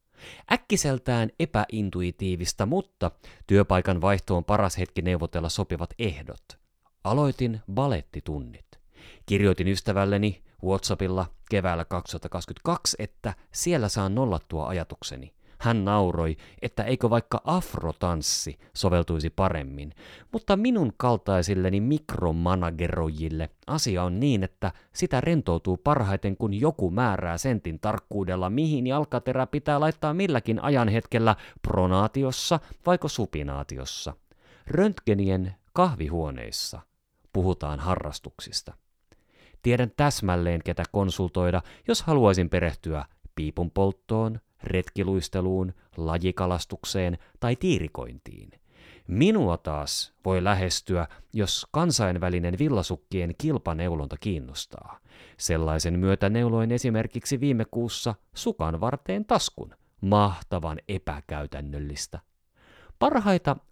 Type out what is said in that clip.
Äkkiseltään epäintuitiivista, mutta työpaikan vaihto paras hetki neuvotella sopivat ehdot. Aloitin balettitunnit. Kirjoitin ystävälleni Whatsappilla keväällä 2022, että siellä saan nollattua ajatukseni. Hän nauroi, että eikö vaikka afrotanssi soveltuisi paremmin. Mutta minun kaltaisilleni mikromanageroijille asia on niin, että sitä rentoutuu parhaiten, kun joku määrää sentin tarkkuudella, mihin jalkaterä pitää laittaa milläkin ajanhetkellä pronaatiossa vaiko supinaatiossa. Röntgenien kahvihuoneissa puhutaan harrastuksista. Tiedän täsmälleen, ketä konsultoida, jos haluaisin perehtyä piipun polttoon, retkiluisteluun, lajikalastukseen tai tiirikointiin. Minua taas voi lähestyä, jos kansainvälinen villasukkien kilpaneulonta kiinnostaa. Sellaisen myötä neuloin esimerkiksi viime kuussa sukan varteen taskun. Mahtavan epäkäytännöllistä. Parhaita